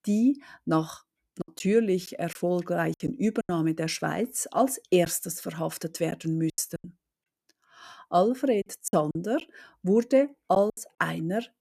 die nach Natürlich erfolgreichen Übernahme der Schweiz als erstes verhaftet werden müssten. Alfred Zander wurde als einer